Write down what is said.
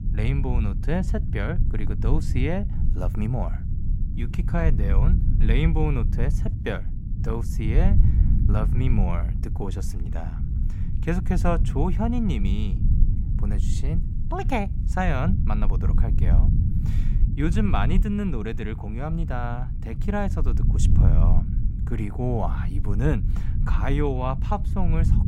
레인보우 노트의 샛별, 그리고 도스의 Love Me More. 유키카의 네온, 레인보우 노트의 샛별, 도스의 Love Me More. 듣고 오셨습니다. 계속해서 조현이 님이 보내주신 블리 사연 만나보도록 할게요. 요즘 많이 듣는 노래들을 공유합니다. 데키라에서도 듣고 싶어요. 그리고 와, 이분은 가요와 팝송을